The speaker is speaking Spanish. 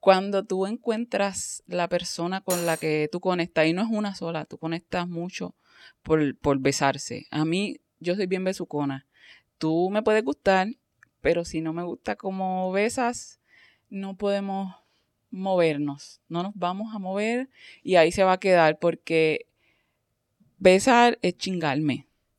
Cuando tú encuentras la persona con la que tú conectas, y no es una sola, tú conectas mucho. Por, por besarse. A mí, yo soy bien besucona. Tú me puedes gustar, pero si no me gusta como besas, no podemos movernos. No nos vamos a mover y ahí se va a quedar porque besar es chingarme.